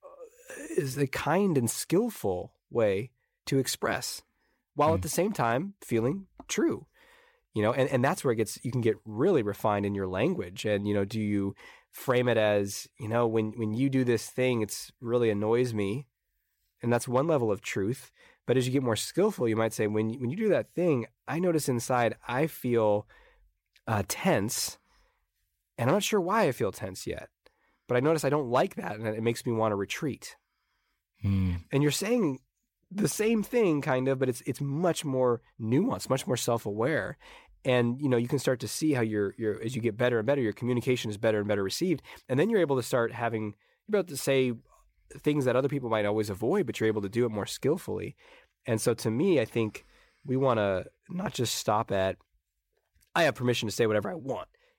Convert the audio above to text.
is a kind and skillful way to express while mm. at the same time feeling true. you know, and, and that's where it gets you can get really refined in your language. And you know, do you frame it as, you know when when you do this thing, it's really annoys me, And that's one level of truth. But as you get more skillful, you might say, when when you do that thing, I notice inside, I feel uh, tense, and I'm not sure why I feel tense yet, but I notice I don't like that, and it makes me want to retreat. And you're saying the same thing kind of, but it's, it's much more nuanced, much more self-aware. And, you know, you can start to see how you're, you're, as you get better and better, your communication is better and better received. And then you're able to start having, you're about to say things that other people might always avoid, but you're able to do it more skillfully. And so to me, I think we want to not just stop at, I have permission to say whatever I want.